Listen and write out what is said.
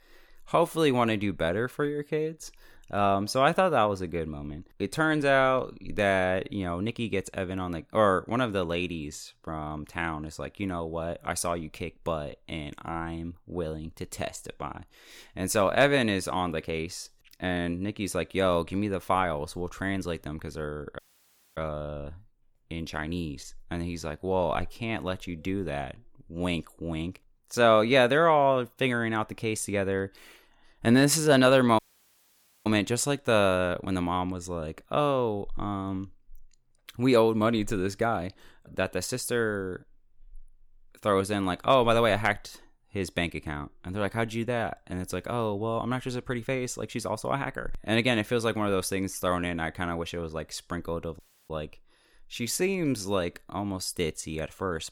Hopefully, want to do better for your kids. Um, so I thought that was a good moment. It turns out that you know Nikki gets Evan on the or one of the ladies from town is like, you know what? I saw you kick butt, and I am willing to testify. And so Evan is on the case, and Nikki's like, "Yo, give me the files. We'll translate them because they're uh in Chinese." And he's like, "Well, I can't let you do that." Wink, wink. So yeah, they're all figuring out the case together. And this is another moment, just like the when the mom was like, "Oh, um, we owed money to this guy," that the sister throws in, like, "Oh, by the way, I hacked his bank account." And they're like, "How'd you do that?" And it's like, "Oh, well, I'm not just a pretty face; like, she's also a hacker." And again, it feels like one of those things thrown in. I kind of wish it was like sprinkled of like, she seems like almost ditzy at first,